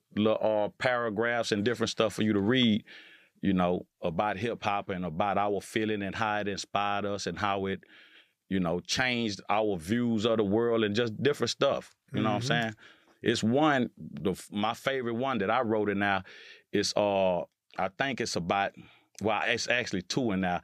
little uh, paragraphs and different stuff for you to read. You know about hip hop and about our feeling and how it inspired us and how it, you know, changed our views of the world and just different stuff. You know mm-hmm. what I'm saying. It's one, the my favorite one that I wrote in it now, it's uh I think it's about well, it's actually two And now.